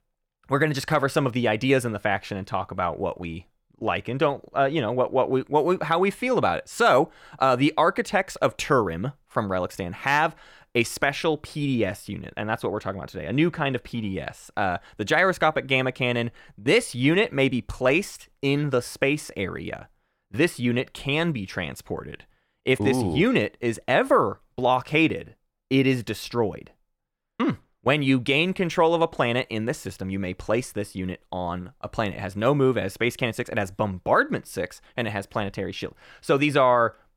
we're gonna just cover some of the ideas in the faction and talk about what we like and don't, uh, you know, what what we, what we, how we feel about it. So uh, the architects of Turim from Relic Stand have a special PDS unit. And that's what we're talking about today a new kind of PDS. Uh, the gyroscopic gamma cannon. This unit may be placed in the space area, this unit can be transported if this Ooh. unit is ever blockaded it is destroyed mm. when you gain control of a planet in this system you may place this unit on a planet it has no move it has space cannon six it has bombardment six and it has planetary shield so these are